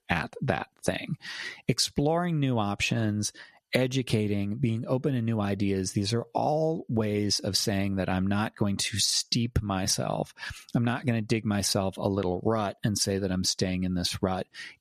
at that thing exploring new options Educating, being open to new ideas, these are all ways of saying that I'm not going to steep myself. I'm not going to dig myself a little rut and say that I'm staying in this rut,